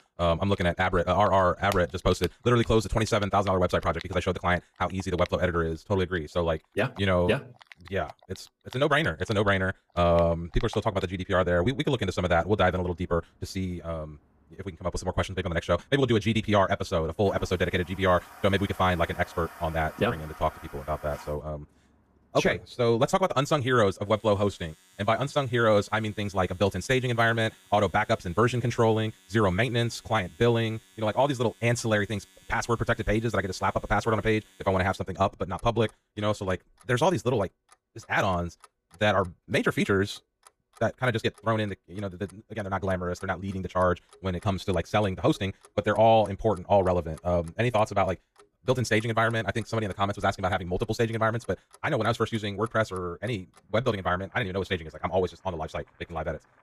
um, i'm looking at abrett, uh, RR abrett just posted literally closed a $27000 website project because i showed the client how easy the webflow editor is totally agree so like yeah you know yeah yeah it's it's a no-brainer it's a no-brainer um, people are still talking about the GDPR there. We we could look into some of that we'll dive in a little deeper to see um if we can come up with some more questions, maybe on the next show. Maybe we'll do a GDPR episode, a full episode dedicated to GPR. Joe, maybe we could find like an expert on that to yeah. bring in to talk to people about that. So um Okay, sure. so let's talk about the unsung heroes of Webflow hosting. And by unsung heroes, I mean things like a built in staging environment auto backups and version controlling zero maintenance client billing you know like all these little ancillary things password protected pages that i get to slap up a password on a page if i want to have something up but not public you know so like there's all these little like these add-ons that are major features that kind of just get thrown in the you know the, the again they're not glamorous they're not leading the charge when it comes to like selling the hosting but they're all important, all relevant. Um, any thoughts about like built in staging environment? I think somebody in the comments was asking about having multiple staging environments, but I know when I was first using WordPress or any web building environment, I didn't even know what staging is. Like I'm always just on the live site making live edits.